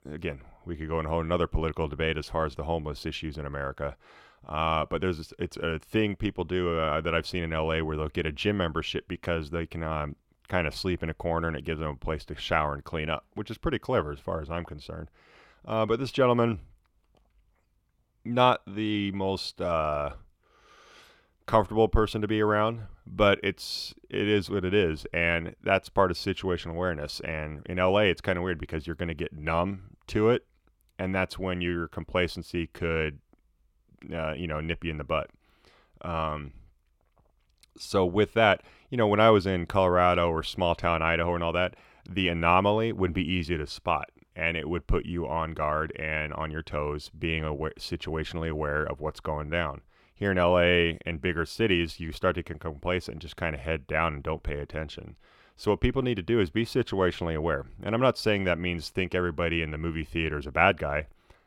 again, we could go and hold another political debate as far as the homeless issues in america. Uh, but there's this, it's a thing people do uh, that I've seen in LA where they'll get a gym membership because they can um, kind of sleep in a corner and it gives them a place to shower and clean up which is pretty clever as far as I'm concerned uh, but this gentleman not the most uh, comfortable person to be around but it's it is what it is and that's part of situational awareness and in LA it's kind of weird because you're gonna get numb to it and that's when your complacency could, uh, you know nippy in the butt um, so with that you know when i was in colorado or small town idaho and all that the anomaly would be easy to spot and it would put you on guard and on your toes being aware situationally aware of what's going down here in la and bigger cities you start to become complacent and just kind of head down and don't pay attention so what people need to do is be situationally aware and i'm not saying that means think everybody in the movie theater is a bad guy